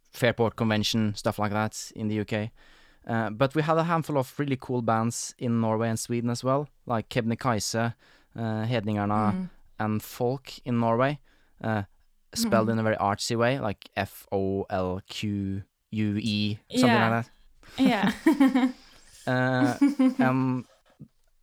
Fairport Convention stuff like that in the UK. Uh, but we had a handful of really cool bands in Norway and Sweden as well, like Kebnekaise, uh, Hedningarna. Mm-hmm and folk in norway uh, spelled mm. in a very archy way like f-o-l-q-u-e something yeah. like that yeah uh, um,